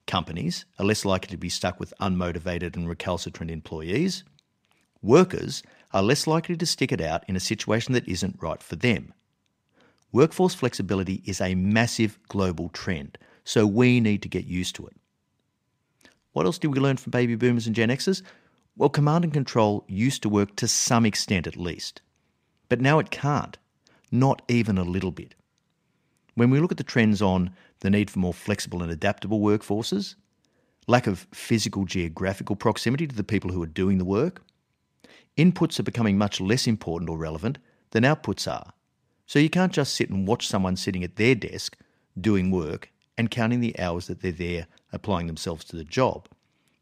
Companies are less likely to be stuck with unmotivated and recalcitrant employees. Workers are less likely to stick it out in a situation that isn't right for them. Workforce flexibility is a massive global trend, so we need to get used to it. What else did we learn from baby boomers and Gen Xers? Well, command and control used to work to some extent at least. But now it can't, not even a little bit. When we look at the trends on the need for more flexible and adaptable workforces, lack of physical geographical proximity to the people who are doing the work, inputs are becoming much less important or relevant than outputs are. So you can't just sit and watch someone sitting at their desk doing work and counting the hours that they're there applying themselves to the job.